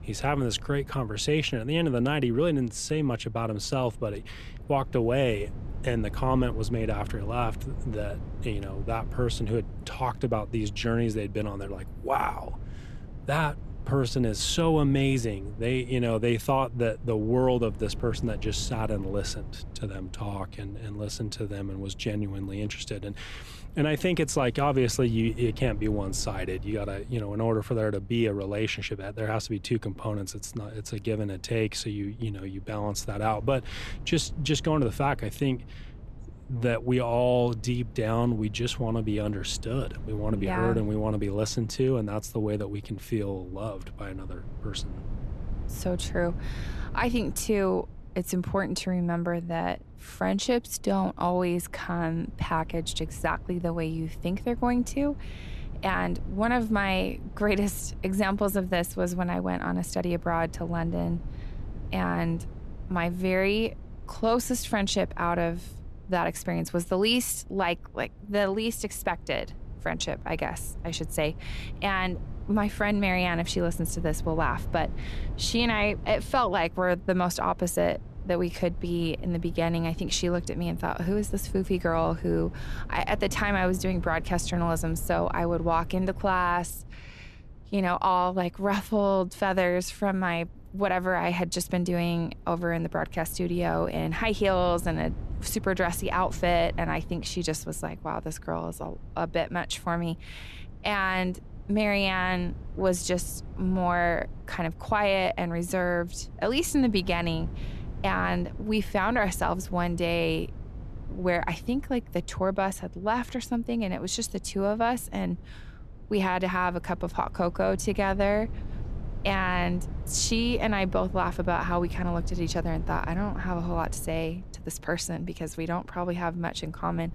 he's having this great conversation at the end of the night he really didn't say much about himself but he walked away and the comment was made after he left that you know that person who had talked about these journeys they'd been on they're like wow that person is so amazing they you know they thought that the world of this person that just sat and listened to them talk and and listened to them and was genuinely interested and and I think it's like obviously you it can't be one sided you gotta you know in order for there to be a relationship there has to be two components it's not it's a give and a take so you you know you balance that out but just just going to the fact I think that we all deep down we just want to be understood we want to be yeah. heard and we want to be listened to and that's the way that we can feel loved by another person so true I think too. It's important to remember that friendships don't always come packaged exactly the way you think they're going to and one of my greatest examples of this was when I went on a study abroad to London and my very closest friendship out of that experience was the least like like the least expected friendship I guess I should say and my friend Marianne, if she listens to this, will laugh. But she and I, it felt like we're the most opposite that we could be in the beginning. I think she looked at me and thought, Who is this foofy girl who, I, at the time, I was doing broadcast journalism. So I would walk into class, you know, all like ruffled feathers from my whatever I had just been doing over in the broadcast studio in high heels and a super dressy outfit. And I think she just was like, Wow, this girl is a, a bit much for me. And Marianne was just more kind of quiet and reserved, at least in the beginning. And we found ourselves one day where I think like the tour bus had left or something, and it was just the two of us, and we had to have a cup of hot cocoa together. And she and I both laugh about how we kind of looked at each other and thought, I don't have a whole lot to say to this person because we don't probably have much in common.